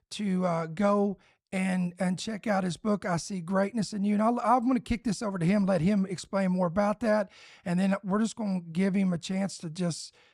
to uh, go and and check out his book. I see greatness in you and I'll, I'm going to kick this over to him, let him explain more about that. And then we're just going to give him a chance to just,